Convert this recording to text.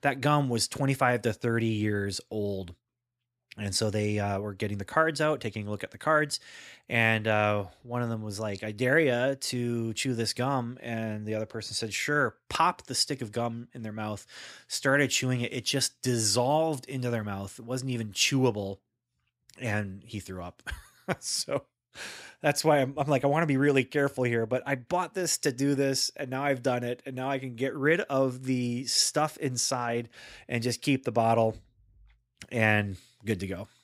that gum was 25 to 30 years old. And so they uh, were getting the cards out, taking a look at the cards. And uh, one of them was like, I dare you to chew this gum. And the other person said, Sure, pop the stick of gum in their mouth, started chewing it. It just dissolved into their mouth. It wasn't even chewable. And he threw up. so. That's why I'm, I'm like I want to be really careful here, but I bought this to do this, and now I've done it, and now I can get rid of the stuff inside and just keep the bottle and good to go.